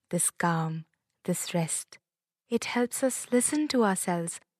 this calm, this rest, it helps us listen to ourselves